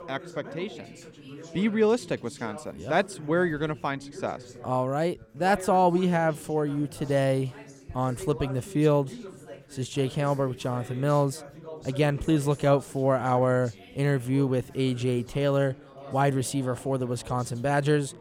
expectations be realistic, Wisconsin. Yep. That's where you're going to find success. All right. That's all we have for you today on Flipping the Field. This is Jake Hamelberg with Jonathan Mills. Again, please look out for our interview with A.J. Taylor, wide receiver for the Wisconsin Badgers.